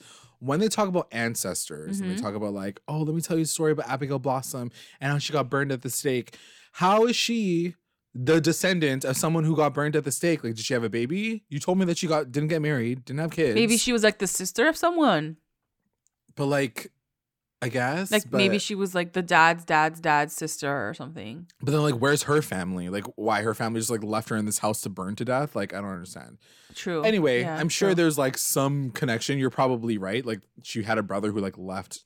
when they talk about ancestors mm-hmm. and they talk about like oh let me tell you a story about abigail blossom and how she got burned at the stake how is she the descendant of someone who got burned at the stake like did she have a baby you told me that she got didn't get married didn't have kids maybe she was like the sister of someone but like I guess, like but maybe she was like the dad's dad's dad's sister or something. But then, like, where's her family? Like, why her family just like left her in this house to burn to death? Like, I don't understand. True. Anyway, yeah, I'm sure true. there's like some connection. You're probably right. Like, she had a brother who like left.